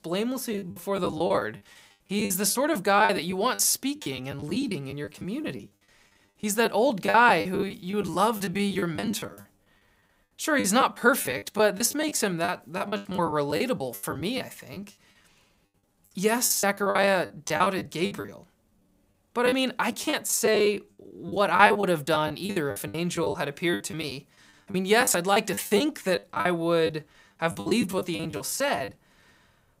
blamelessly before the Lord. He's the sort of guy that you want speaking and leading in your community. He's that old guy who you would love to be your mentor sure he's not perfect but this makes him that, that much more relatable for me i think yes zechariah doubted gabriel but i mean i can't say what i would have done either if an angel had appeared to me i mean yes i'd like to think that i would have believed what the angel said